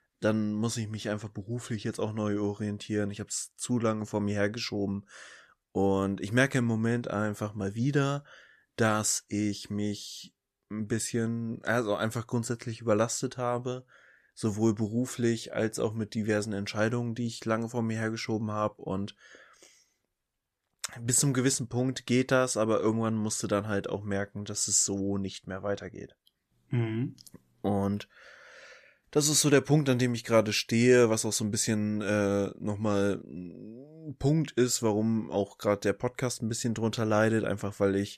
Dann muss ich mich einfach beruflich jetzt auch neu orientieren. Ich habe es zu lange vor mir hergeschoben. Und ich merke im Moment einfach mal wieder, dass ich mich ein bisschen, also einfach grundsätzlich überlastet habe, sowohl beruflich als auch mit diversen Entscheidungen, die ich lange vor mir hergeschoben habe. Und bis zum gewissen Punkt geht das, aber irgendwann musste dann halt auch merken, dass es so nicht mehr weitergeht. Mhm. Und. Das ist so der Punkt, an dem ich gerade stehe, was auch so ein bisschen äh, nochmal Punkt ist, warum auch gerade der Podcast ein bisschen drunter leidet, einfach weil ich